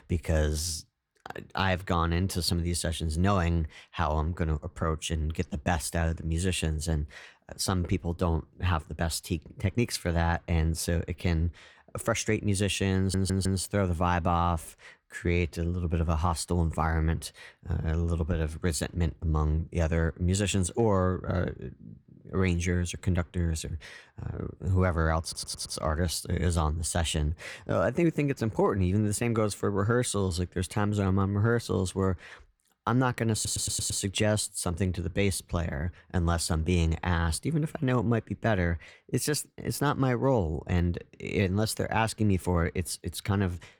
because. I've gone into some of these sessions knowing how I'm going to approach and get the best out of the musicians and some people don't have the best te- techniques for that and so it can frustrate musicians throw the vibe off create a little bit of a hostile environment uh, a little bit of resentment among the other musicians or uh, rangers or conductors or uh, whoever else artist is on the session uh, i think we think it's important even the same goes for rehearsals like there's times when i'm on rehearsals where i'm not going to suggest something to the bass player unless i'm being asked even if i know it might be better it's just it's not my role and unless they're asking me for it it's it's kind of